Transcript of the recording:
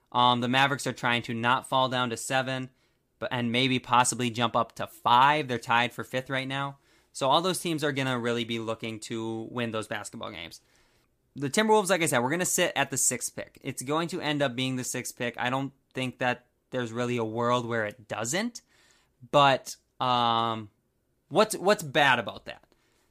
Um, the Mavericks are trying to not fall down to seven but, and maybe possibly jump up to five. They're tied for fifth right now. So, all those teams are going to really be looking to win those basketball games. The Timberwolves, like I said, we're going to sit at the sixth pick. It's going to end up being the sixth pick. I don't think that there's really a world where it doesn't. But um, what's what's bad about that?